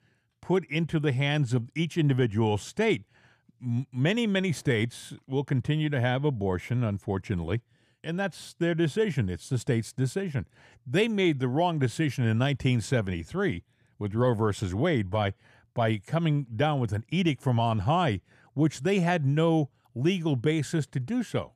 put into the hands of each individual state. many, many states will continue to have abortion, unfortunately. and that's their decision. it's the states' decision. they made the wrong decision in 1973 with roe versus wade by, by coming down with an edict from on high, which they had no legal basis to do so.